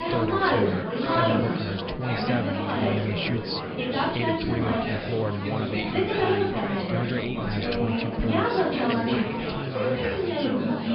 32. Devin Booker has 27, even though he only shoots eight of 21 from the floor and one of eight from three. DeAndre Ayton has 22 points and 19 rebounds.